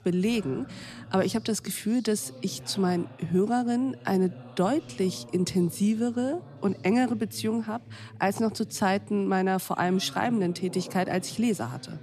belegen, aber ich habe das Gefühl, dass ich zu meinen Hörerinnen eine deutlich intensivere und engere Beziehungen habe als noch zu Zeiten meiner vor allem schreibenden Tätigkeit, als ich Leser hatte.